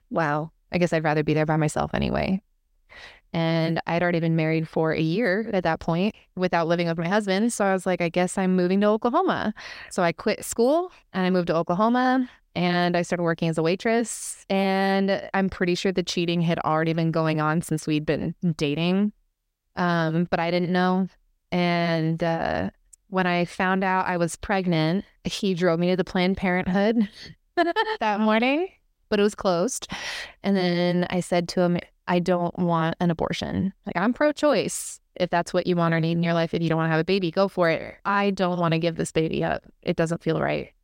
Wow, I guess I'd rather be there by myself anyway. And I'd already been married for a year at that point without living with my husband. So I was like, I guess I'm moving to Oklahoma. So I quit school and I moved to Oklahoma and I started working as a waitress. And I'm pretty sure the cheating had already been going on since we'd been dating. Um, but I didn't know. And, uh, when I found out I was pregnant, he drove me to the Planned Parenthood that morning, but it was closed. And then I said to him, I don't want an abortion. Like, I'm pro choice. If that's what you want or need in your life, if you don't want to have a baby, go for it. I don't want to give this baby up. It doesn't feel right.